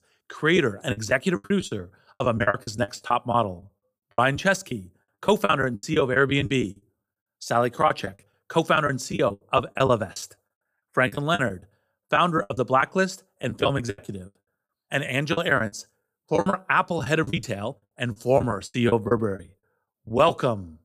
creator and executive producer of america's next top model brian chesky co-founder and ceo of airbnb sally Kraczek co-founder and ceo of elavest, franklin leonard, founder of the blacklist and film executive, and angela arentz, former apple head of retail and former ceo of burberry. welcome,